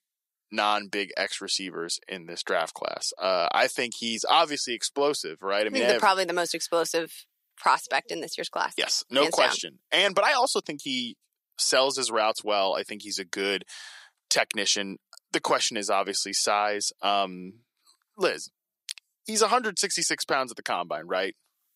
non-big X receivers in this draft class. Uh, I think he's obviously explosive, right? I, I mean, I have, probably the most explosive prospect in this year's class yes no Hands question down. and but i also think he sells his routes well i think he's a good technician the question is obviously size um liz he's 166 pounds at the combine right